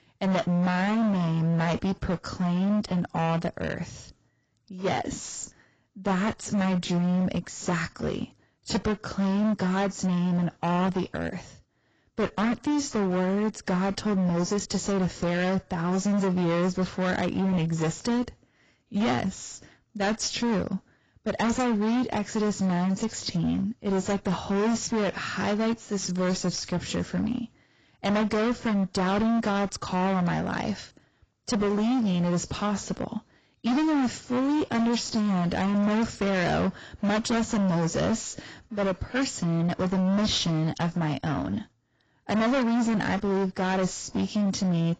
and that my name might be proclaimed in all the earth. Yes, that's my dream exactly, to proclaim God's name in all the earth. But aren't these the words God told Moses to say to Pharaoh thousands of years before I even existed? Yes, that's true. But as I read Exodus 9:16, it is like the Holy Spirit highlights this verse of scripture for me. And I go from doubting God's call on my life to believing it is possible, even though I fully understand I am no Pharaoh, much less a Moses, but a person with a mission of my own. Another reason I believe God is speaking to me